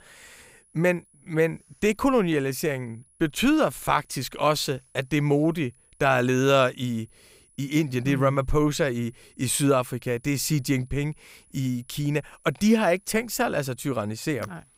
Men, men dekolonialiseringen betyder faktisk også, at det er Modi, der er leder i, i Indien. Mm. Det er Ramaphosa i, i Sydafrika, det er Xi Jinping i Kina. Og de har ikke tænkt sig at lade sig tyrannisere. Nej.